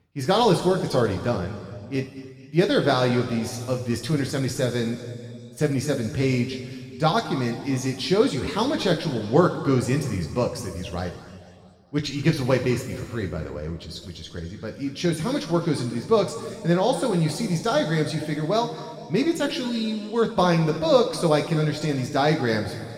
He's got all this work that's already done. It, the other value of these of this 277 page document is it shows you how much actual work goes into these books that he's writing, which he gives away basically for free, by the way, which is, which is crazy. but it shows how much work goes into these books. and then also when you see these diagrams, you figure, well, maybe it's actually worth buying the book so I can understand these diagrams